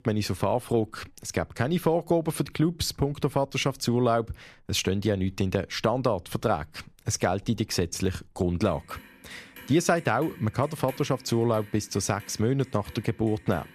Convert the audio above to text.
man in so es gab keine Vorgaben für die Clubs, Punkt Vaterschaftsurlaub. Es stehen ja nichts in der standardvertrag Es galt die gesetzliche Grundlage. Die sagt auch, man kann den Vaterschaftsurlaub bis zu sechs Monate nach der Geburt nehmen.